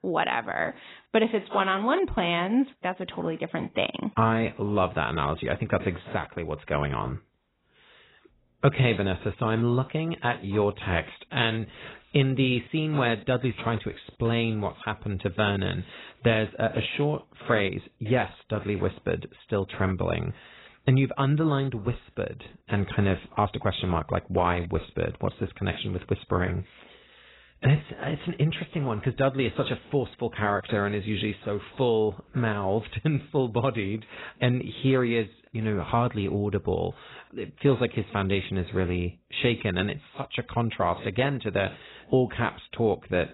whatever. But if it's one on one plans, that's a totally different thing. I love that analogy. I think that's exactly what's going on. Okay, Vanessa, so I'm looking at your text. And in the scene where Dudley's trying to explain what's happened to Vernon, there's a, a short phrase Yes, Dudley whispered, still trembling. And you've underlined whispered and kind of asked a question mark like, why whispered? What's this connection with whispering? And it's, it's an interesting one because Dudley is such a forceful character and is usually so full mouthed and full bodied. And here he is, you know, hardly audible. It feels like his foundation is really shaken. And it's such a contrast, again, to the all caps talk that,